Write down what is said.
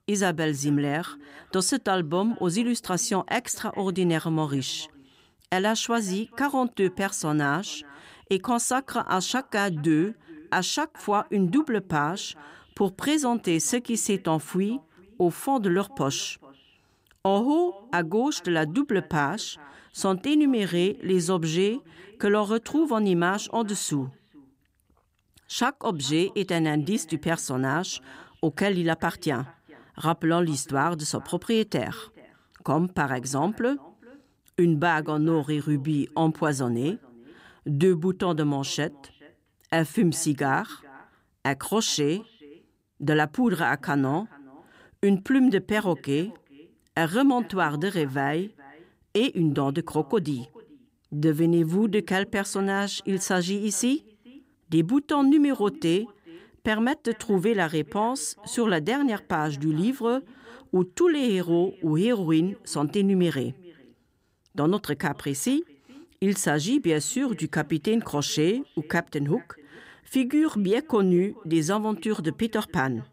isabelle zimler dans cet album aux illustrations extraordinairement riches elle a choisi quarante-deux personnages et consacre à chacun d'eux à chaque fois une double page pour présenter ce qui s'est enfoui au fond de leur poche en haut à gauche de la double page sont énumérés les objets que l'on retrouve en images en dessous chaque objet est un indice du personnage auquel il appartient, rappelant l'histoire de son propriétaire. Comme par exemple, une bague en or et rubis empoisonnée, deux boutons de manchette, un fume-cigare, un crochet, de la poudre à canon, une plume de perroquet, un remontoir de réveil et une dent de crocodile. Devenez-vous de quel personnage il s'agit ici? Des boutons numérotés permettent de trouver la réponse sur la dernière page du livre où tous les héros ou héroïnes sont énumérés. Dans notre cas précis, il s'agit bien sûr du Capitaine Crochet ou Captain Hook, figure bien connue des aventures de Peter Pan.